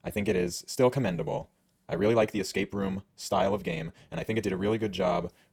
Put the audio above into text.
I think it is still commendable. I really like the escape room style of game, and I think it did a really good job